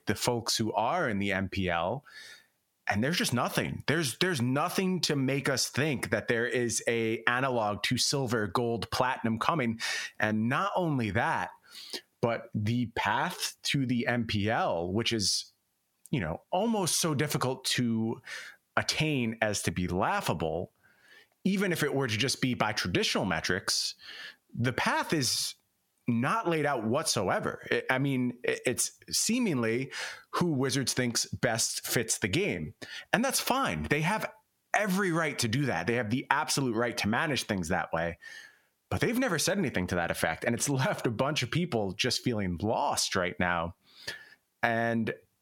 the folks who are in the mpl and there's just nothing there's there's nothing to make us think that there is a analog to silver gold platinum coming and not only that but the path to the mpl which is you know almost so difficult to attain as to be laughable even if it were to just be by traditional metrics the path is not laid out whatsoever. I mean, it's seemingly who Wizards thinks best fits the game. And that's fine. They have every right to do that. They have the absolute right to manage things that way. But they've never said anything to that effect. And it's left a bunch of people just feeling lost right now. And